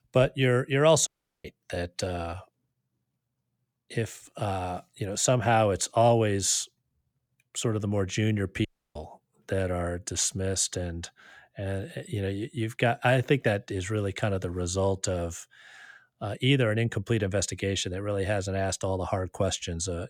but you're you're also right that uh if uh you know somehow it's always sort of the more junior people that are dismissed and and you know you, you've got i think that is really kind of the result of uh, either an incomplete investigation that really hasn't asked all the hard questions. Uh,